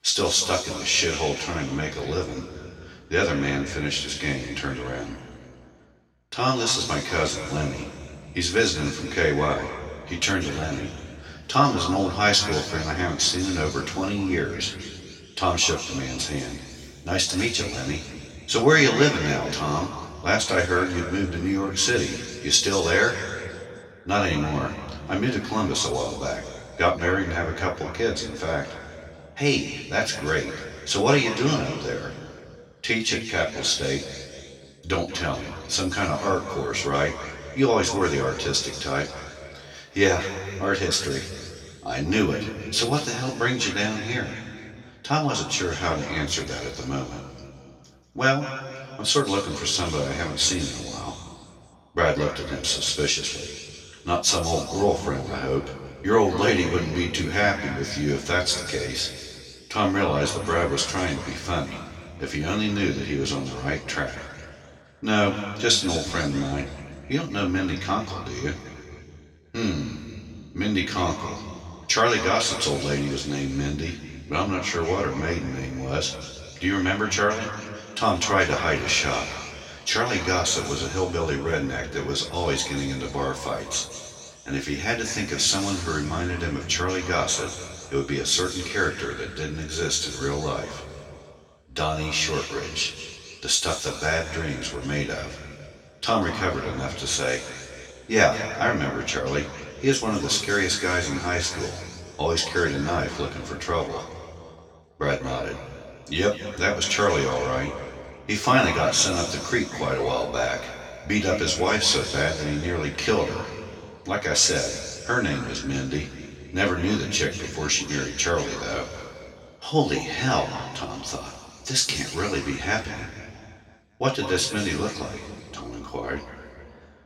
Still stuck in this shithole trying to make a living. The other man finished his game and turned around. Tom, this is my cousin, Lenny. He's visiting from KY. He turned to Lenny. Tom is an old high school friend I haven't seen in over twenty years. Tom shook the man's hand. Nice to meet you, Lenny. So where are you livin now, Tom? Last I heard, you'd moved to New York City. You still there? Not any more. I moved to Columbus a while back. Got married and have a couple of kids. In fact, hey, that's great. So what are you doing up there? Teach at Capital State. Don't tell me some kind of art course, right? You always were the artistic type. Yeah, art history. I knew it. So what the hell brings you down here? Tom wasn't sure how to answer that at the moment. Well, I'm sort of looking for somebody I haven't seen in a while. Brad looked at him suspiciously. Not some old girlfriend, I hope. Your old lady wouldn't be too happy with you if that's the case. Tom realized that Brad was trying to be funny, if he only knew that he was on the right track. No, just an old friend of mine. You don't know Mindy Conkle, do you? Hmm. Mindy Conkle. Charlie Gossett's old lady was named Mindy, but I'm not sure what her maiden name was. Do you remember Charlie? Tom tried to hide his shock. Charlie Gossett was a hillbilly redneck that was always getting into bar fights. And if he had to think of someone who reminded him of Charlie Gossett, it would be a certain character that didn't exist in real life-Donnie Shortridge, the stuff that bad dreams were made of. Tom recovered enough to say, Yeah, I remember Charlie. He was one of the scariest guys in high school. Always carried a knife looking for trouble. Brad nodded. Yep, that was Charlie all right. He finally got sent up the creek quite a while back. Beat up his wife so bad that he nearly killed her. Like I said, her name was Mindy. Never knew the chick before she married Charlie, though. Holy hell, Tom thought. This can't really be happening. What did this Mindy look like? Tom inquired.